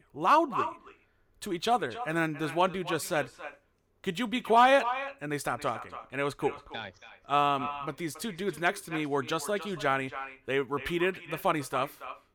loudly to each other. And then this one dude just said, Could you be quiet? And they stopped talking. And it was cool. Nice. Um, yeah. But these two dudes next to me were just like you, Johnny. They repeated the funny stuff.